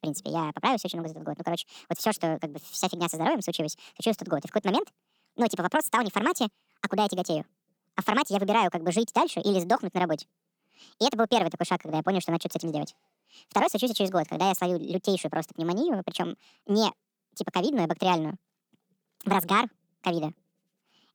принципе, я поправился очень много за тот год, ну, короче, вот все, что, как бы, вся фигня со здоровьем случилась, случилось в тот год, и в какой-то момент, ну, типа, вопрос стал не в формате, а куда я тяготею, а в формате я выбираю, как бы, жить дальше или сдохнуть на работе. И это был первый такой шаг, когда я понял, что надо что-то с этим сделать. Второй случился через год, когда я словил лютейшую просто пневмонию, причем не типа ковидную, а бактериальную, в разгар ковида.